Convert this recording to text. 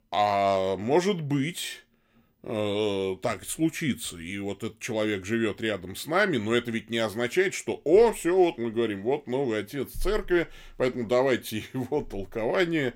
А может быть так случится и вот этот человек живет рядом с нами, но это ведь не означает, что о, все, вот мы говорим, вот новый отец церкви, поэтому давайте его толкование,